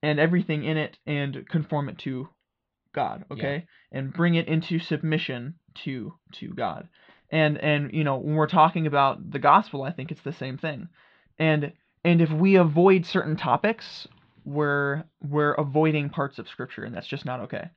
and everything in it and conform it to God, okay? Yeah. And bring it into submission to to God and and you know when we're talking about the gospel i think it's the same thing and and if we avoid certain topics we're we're avoiding parts of scripture and that's just not okay